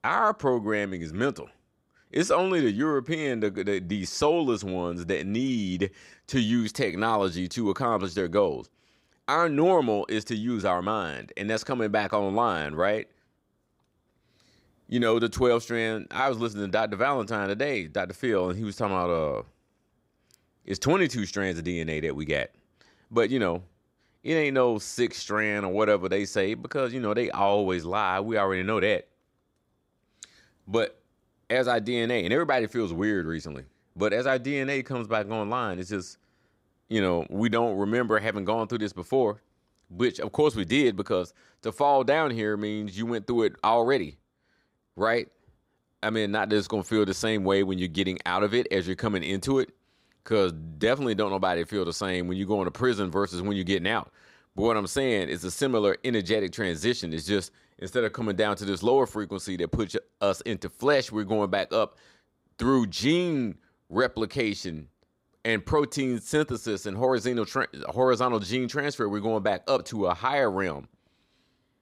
Our programming is mental. It's only the European, the, the, the soulless ones that need to use technology to accomplish their goals our normal is to use our mind and that's coming back online right you know the 12 strand i was listening to dr valentine today dr phil and he was talking about uh it's 22 strands of dna that we got but you know it ain't no six strand or whatever they say because you know they always lie we already know that but as our dna and everybody feels weird recently but as our dna comes back online it's just you know, we don't remember having gone through this before, which of course we did because to fall down here means you went through it already, right? I mean, not that it's going to feel the same way when you're getting out of it as you're coming into it because definitely don't nobody feel the same when you're going to prison versus when you're getting out. But what I'm saying is a similar energetic transition. It's just instead of coming down to this lower frequency that puts us into flesh, we're going back up through gene replication and protein synthesis and horizontal, tra- horizontal gene transfer we're going back up to a higher realm